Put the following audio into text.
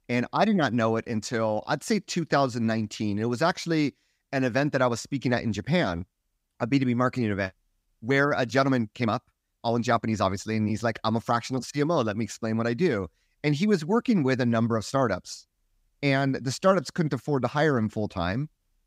and i did not know it until i'd say 2019 it was actually an event that i was speaking at in japan a B2B marketing event where a gentleman came up all in Japanese obviously and he's like I'm a fractional CMO let me explain what I do and he was working with a number of startups and the startups couldn't afford to hire him full time